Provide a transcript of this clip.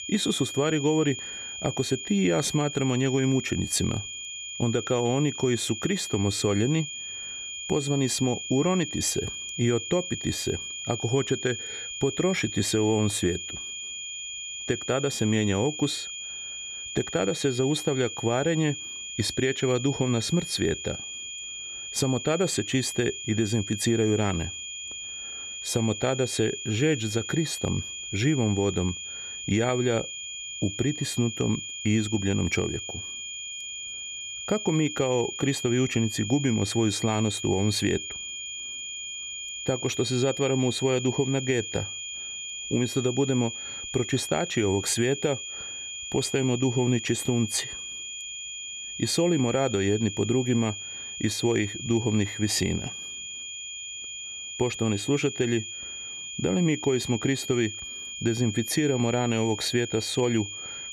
Isus u stvari govori, ako se ti i ja smatramo njegovim učenicima, onda kao oni koji su Kristom osoljeni, pozvani smo uroniti se i otopiti se, ako hoćete potrošiti se u ovom svijetu. Tek tada se mijenja okus, tek tada se zaustavlja kvarenje i spriječava duhovna smrt svijeta. Samo tada se čiste i dezinficiraju rane. Samo tada se žeđ za Kristom, živom vodom, javlja u pritisnutom i izgubljenom čovjeku kako mi kao kristovi učenici gubimo svoju slanost u ovom svijetu tako što se zatvaramo u svoja duhovna geta umjesto da budemo pročistači ovog svijeta postajemo duhovni čistunci i solimo rado jedni po drugima iz svojih duhovnih visina poštovani slušatelji da li mi koji smo kristovi Dezinficiramo rane ovog svijeta solju